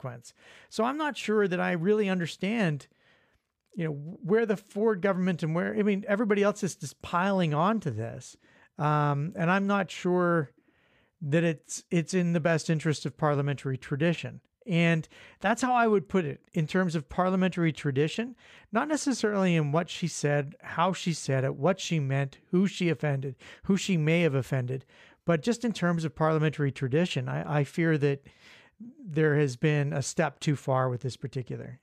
so i'm not sure that i really understand you know where the ford government and where i mean everybody else is just piling onto this um, and i'm not sure that it's it's in the best interest of parliamentary tradition and that's how I would put it, in terms of parliamentary tradition, not necessarily in what she said, how she said it, what she meant, who she offended, who she may have offended, but just in terms of parliamentary tradition, I, I fear that there has been a step too far with this particular